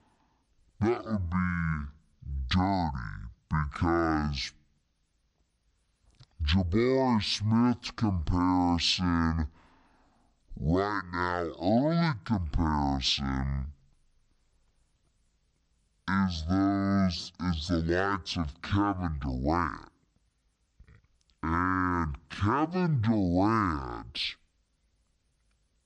that would be dirty because Jabari Smith's comparison right now, early comparison, is those, is the likes of Kevin Durant. And Kevin Durant